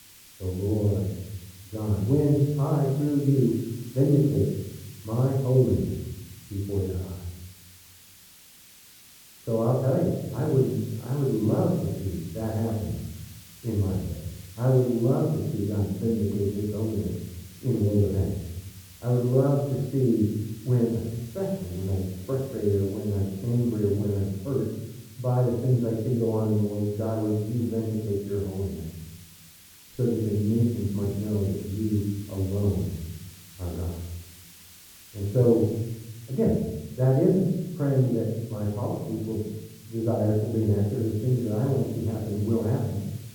the Lord God, when I, through you, vindicate my holiness before their eyes. So I'll tell you, I would, I would love to see that happen in my day. I would love to see God vindicate his holiness in world events. I would love to see when, especially when I'm frustrated or when I'm angry or when I'm hurt by the things I see go on in the world, God, would you vindicate your holiness so that the nations might know that you alone are God. And so, again, that isn't praying that my policies will desires will be enacted or the things that i want to see happen will happen